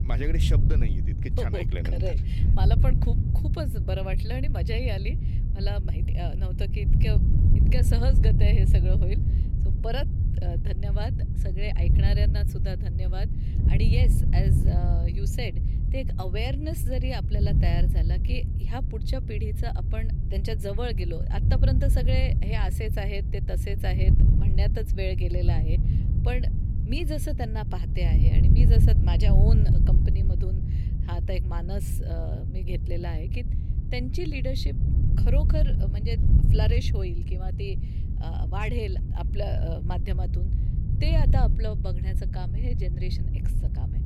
माझ्याकडे शब्द नाहीयेत इतक्या छान ऐकल्या मला पण खूप खूपच बरं वाटलं आणि मजाही आली मला माहिती नव्हतं की इतक्या इतक्या सहज गत्या हे सगळं होईल परत धन्यवाद सगळे ऐकणाऱ्यांनासुद्धा धन्यवाद आणि येस ॲज यू सेड ते एक अवेअरनेस जरी आपल्याला तयार झाला की ह्या पुढच्या पिढीचं आपण त्यांच्या जवळ गेलो आत्तापर्यंत सगळे हे असेच आहेत ते तसेच आहेत म्हणण्यातच वेळ गेलेला आहे पण मी जसं त्यांना पाहते आहे आणि मी जसं माझ्या ओन कंपनीमधून हा आता एक मानस मी घेतलेला आहे की त्यांची लिडरशिप खरोखर म्हणजे फ्लरिश होईल किंवा ते वाढेल आपल्या माध्यमातून ते आता आपलं बघण्याचं काम आहे हे जनरेशन एक्सचं काम